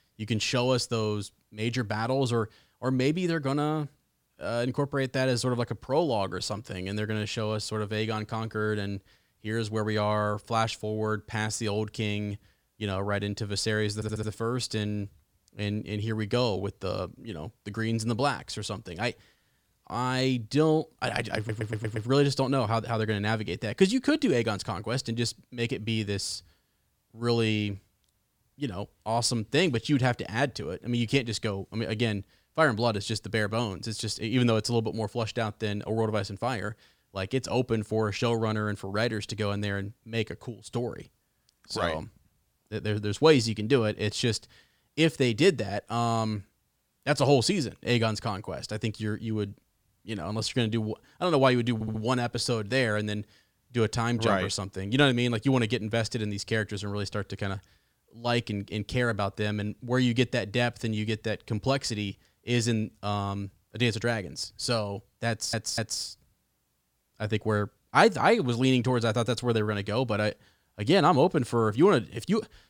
You can show us those major battles, or, or maybe they're gonna. Uh, Incorporate that as sort of like a prologue or something, and they're going to show us sort of Aegon conquered, and here's where we are. Flash forward past the old king, you know, right into Viserys the first, and and and here we go with the you know the greens and the blacks or something. I I don't I I really just don't know how how they're going to navigate that because you could do Aegon's conquest and just make it be this really you know awesome thing, but you'd have to add to it. I mean, you can't just go. I mean, again. Fire and Blood is just the bare bones. It's just even though it's a little bit more flushed out than a World of Ice and Fire, like it's open for a showrunner and for writers to go in there and make a cool story. So right. there, there's ways you can do it. It's just if they did that, um, that's a whole season. Aegon's conquest. I think you you would, you know, unless you're going to do I don't know why you would do one episode there and then do a time jump right. or something. You know what I mean? Like you want to get invested in these characters and really start to kind of like and, and care about them and where you get that depth and you get that complexity is in um, a dance of dragons so that's I think where I, I was leaning towards I thought that's where they were going to go but I again I'm open for if you want to if